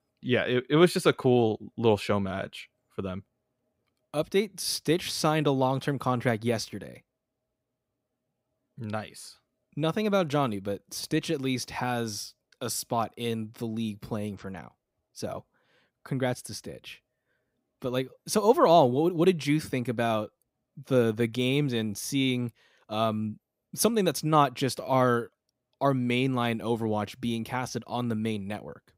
Yeah, it, it was just a cool little show match for them. Update Stitch signed a long-term contract yesterday. Nice. Nothing about Johnny, but Stitch at least has a spot in the league playing for now. So congrats to Stitch. But like so overall, what what did you think about the the games and seeing um, something that's not just our our mainline overwatch being casted on the main network